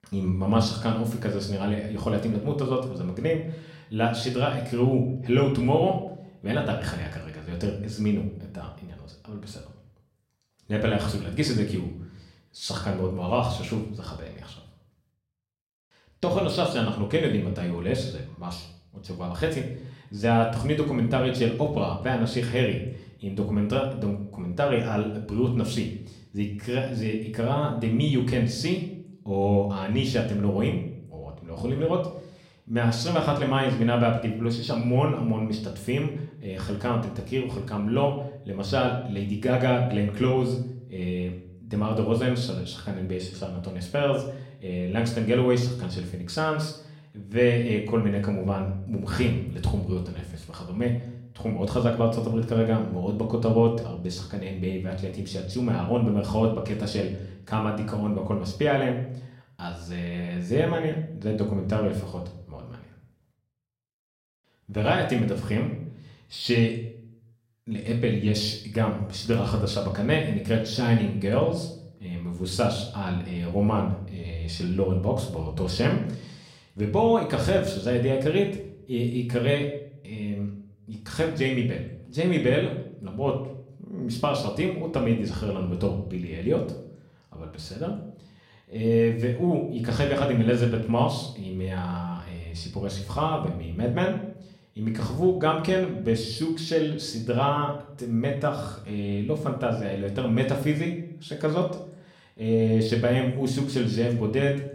עם ממש שחקן אופי כזה שנראה לי יכול להתאים לדמות הזאת וזה מגניב. לשדרה יקראו hello tomorrow ואין לה תאריך עליה כרגע זה יותר הזמינו את העניין הזה אבל בסדר. נאפל היה חשוב להדגיש את זה כי הוא. שחקן מאוד מוערך ששוב זכה בהמי עכשיו. תוכן נוסף שאנחנו כן יודעים מתי הוא הולס, זה ממש עוד שבוע וחצי, זה התוכנית דוקומנטרית של אופרה והנשיך הרי עם דוקומנטרי, דוקומנטרי על בריאות נפסי. זה יקרא, זה יקרא The Me You Can't see, או האני שאתם לא רואים, או אתם לא יכולים לראות. מ-21 למאי היא זמינה באפליטיב פלוס, יש המון המון משתתפים, חלקם אתם תכירו, חלקם לא, למשל, ליידי גאגה, גלן קלוז. מאר דה מארדה רוזן שחקן NBA של נתוני ספרס, לאנגסטון גלווי שחקן של פיניקס סאנס וכל uh, מיני כמובן מומחים לתחום בריאות הנפש וכדומה. תחום מאוד חזק בארצות הברית כרגע מאוד בכותרות הרבה שחקני NBA ואתלטים שיצאו מהארון במרכאות בקטע של כמה דיכאון והכל משפיע עליהם. אז uh, זה יהיה מעניין זה דוקומנטרי לפחות מאוד מעניין. וראייטים מדווחים ש... לאפל יש גם שדרה חדשה בקנה, היא נקראת Shining Girls, מבוסס על רומן של לורן בוקס באותו שם, ובו ייככב, שזו הידיעה העיקרית, ייככב ג'יימי בל. ג'יימי בל, למרות מספר שרטים, הוא תמיד ייזכר לנו בתור בילי אליוט, אבל בסדר, והוא ייככב יחד עם אליזבת מוס, עם סיפורי שפחה וממדמן. הם יככבו גם כן בשוק של סדרת מתח אה, לא פנטזיה אלא יותר מטאפיזי שכזאת, אה, שבהם הוא שוק של זאב בודד,